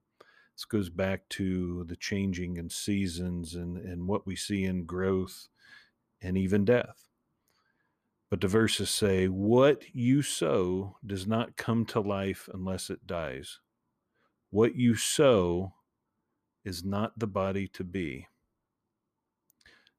This goes back to the changing in seasons and, and what we see in growth and even death. But the verses say, What you sow does not come to life unless it dies. What you sow is not the body to be.